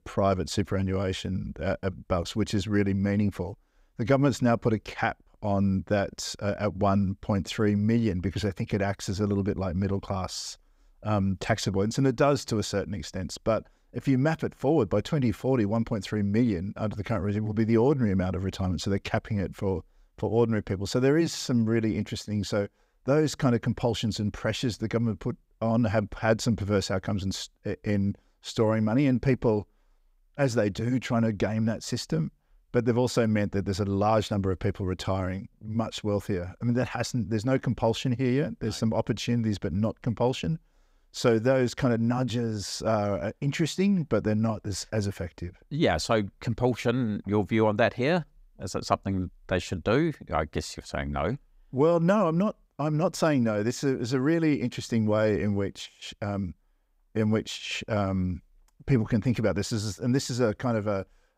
private superannuation bucks, which is really meaningful. The government's now put a cap on that uh, at one point three million because I think it acts as a little bit like middle class um, tax avoidance, and it does to a certain extent. But if you map it forward by 2040, one point three million under the current regime will be the ordinary amount of retirement. So they're capping it for for ordinary people. So there is some really interesting. So. Those kind of compulsions and pressures the government put on have had some perverse outcomes in, in storing money and people, as they do, trying to game that system. But they've also meant that there's a large number of people retiring much wealthier. I mean, that hasn't. There's no compulsion here. yet. There's some opportunities, but not compulsion. So those kind of nudges are interesting, but they're not as, as effective. Yeah. So compulsion. Your view on that here is that something they should do. I guess you're saying no. Well, no. I'm not. I'm not saying no. This is a really interesting way in which um, in which um, people can think about this, this is, and this is a kind of a,